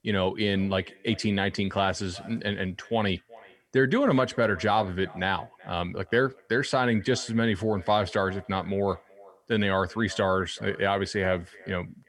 you know, in like 18, 19 classes and, and 20, they're doing a much better job of it now. Um, like they're they're signing just as many four and five stars, if not more, than they are three stars. They obviously have, you know,